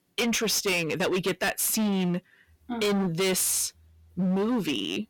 interesting that we get that scene uh-huh. in this movie